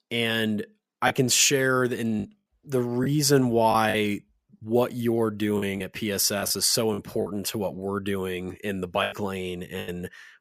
and i can share in the reason why what you're doing at pss is so important to what we're doing in the bike lane and